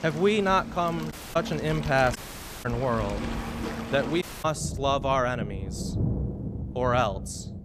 Have we not come such an impasse modern world that we must love our enemies, or else?